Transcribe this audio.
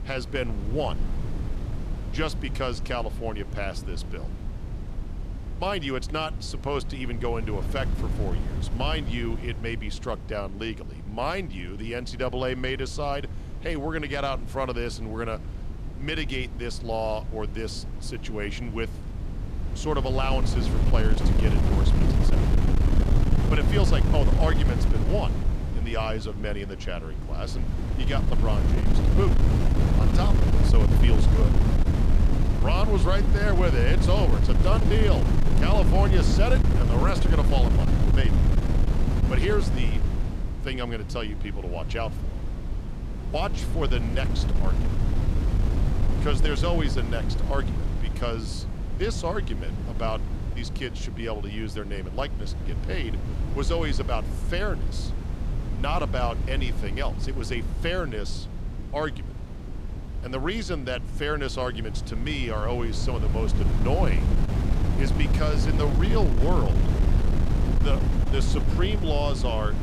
has been won. Just because California passed this bill. Mind you, it's not supposed to even go into effect for four years. Mind you, it may be struck down legally. Mind you, the NCAA may decide hey, we're going to get out in front of this and we're going to mitigate this law or this situation with sort of allowances for players to get endorsements, et cetera. But it feels like, oh, the argument's been won in the eyes of many in the chattering class, and you got LeBron James to boot on top of it. So it feels good. LeBron was right there with it. It's over. It's a done deal. California said it, and the rest are going to fall in line. Maybe. But here's the thing I'm going to tell you people to watch out for watch for the next argument because there's always a next argument. Because this argument about these kids should be able to use their name and likeness and get paid was always about fairness, not about anything else. It was a fairness argument and the reason that fairness arguments to me are always some of the most annoying is because in the real world the the supreme laws are